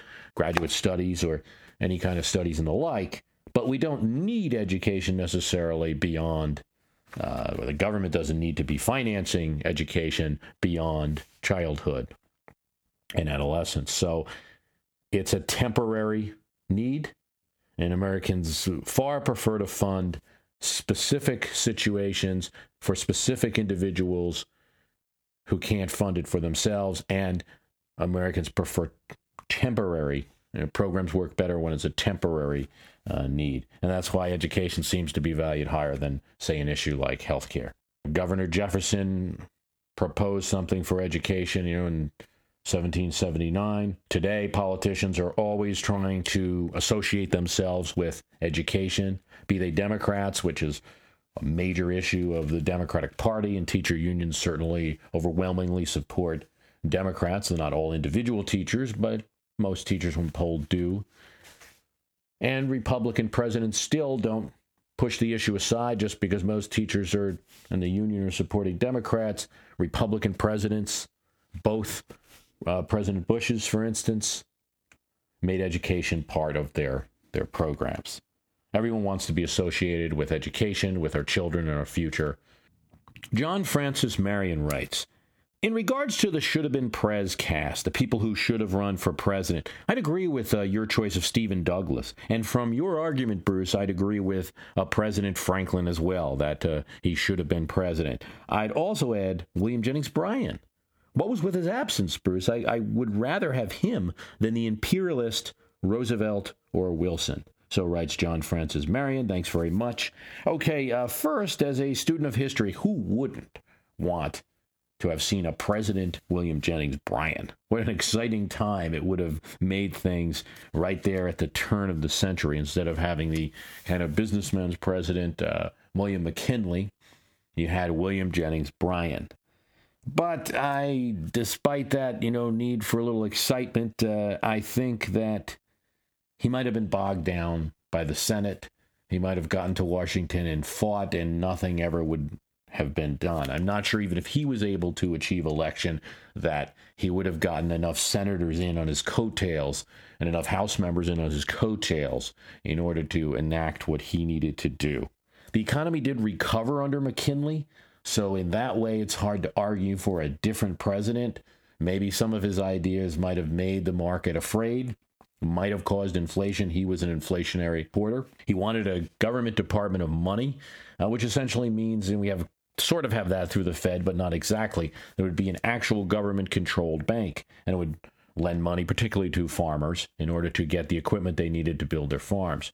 graduate studies or any kind of studies and the like. but we don't need education necessarily beyond, uh, the government doesn't need to be financing education beyond childhood and adolescence. so it's a temporary need. And Americans far prefer to fund specific situations for specific individuals who can't fund it for themselves. And Americans prefer temporary you know, programs work better when it's a temporary uh, need. And that's why education seems to be valued higher than, say, an issue like health care. Governor Jefferson proposed something for education, you know, and. 1779 today politicians are always trying to associate themselves with education be they democrats which is a major issue of the democratic party and teacher unions certainly overwhelmingly support democrats and not all individual teachers but most teachers when polled do and republican presidents still don't push the issue aside just because most teachers are and the union are supporting democrats republican presidents both uh, president Bush's, for instance, made education part of their, their programs. Everyone wants to be associated with education, with our children, and our future. John Francis Marion writes In regards to the should have been pres cast, the people who should have run for president, I'd agree with uh, your choice of Stephen Douglas. And from your argument, Bruce, I'd agree with uh, President Franklin as well that uh, he should have been president. I'd also add William Jennings Bryan. What was with his absence, Bruce? I, I would rather have him than the imperialist Roosevelt or Wilson, so writes John Francis Marion. Thanks very much. Okay, uh, first, as a student of history, who wouldn't want to have seen a president, William Jennings Bryan? What an exciting time it would have made things right there at the turn of the century. Instead of having the kind of businessman's president, uh, William McKinley, you had William Jennings Bryan. But I, despite that you know need for a little excitement, uh, I think that he might have been bogged down by the Senate. He might have gotten to Washington and fought, and nothing ever would have been done. I'm not sure even if he was able to achieve election that he would have gotten enough senators in on his coattails and enough House members in on his coattails in order to enact what he needed to do. The economy did recover under McKinley. So in that way, it's hard to argue for a different president. Maybe some of his ideas might have made the market afraid, might have caused inflation. He was an inflationary porter. He wanted a government department of money, uh, which essentially means and we have sort of have that through the Fed, but not exactly. There would be an actual government controlled bank and it would lend money, particularly to farmers, in order to get the equipment they needed to build their farms.